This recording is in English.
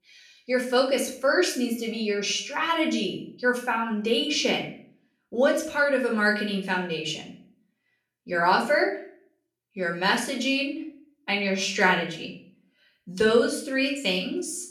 Your focus first needs to be your strategy, your foundation. What's part of a marketing foundation? Your offer, your messaging, and your strategy. Those three things